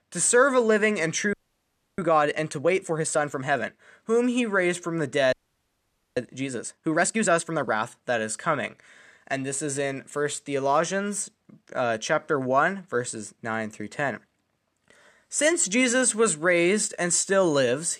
to serve a living and true god and to wait for his son from heaven whom he raised from the dead jesus who rescues us from the wrath that is coming and this is in first theologians uh, chapter 1 verses 9 through 10 since Jesus was raised and still lives,